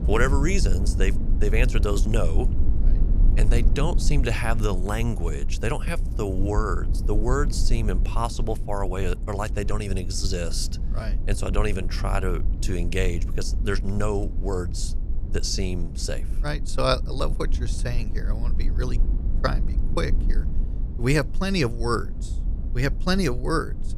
for whatever reasons, they've they've answered those no and they don't seem to have the language they don't have the words the words seem impossible far away or like they don't even exist right and so i don't even try to to engage because there's no words that seem safe right so I, I love what you're saying here i want to be really try and be quick here we have plenty of words we have plenty of words